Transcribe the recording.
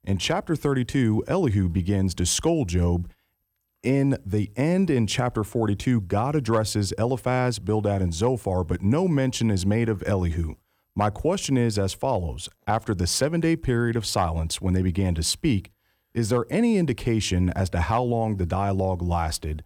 In Chapter 32, Elihu begins to scold Job in the end in chapter 42 god addresses eliphaz, Bildad, and zophar but no mention is made of elihu. my question is as follows after the seven day period of silence when they began to speak is there any indication as to how long the dialogue lasted